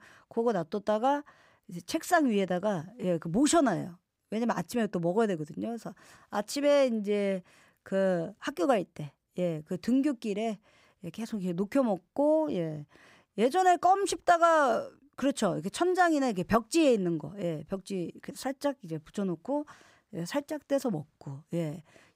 그거 놔뒀다가 이제 책상 위에다가 예그 모셔놔요. 왜냐면 아침에 또 먹어야 되거든요. 그래서 아침에 이제 그 학교 갈 때. 예, 그 등굣길에 계속 이렇게 녹여 먹고 예, 예전에 껌 씹다가 그렇죠, 이게 천장이나 이게 벽지에 있는 거, 예, 벽지 이렇게 살짝 이제 붙여놓고 예. 살짝 떼서 먹고 예,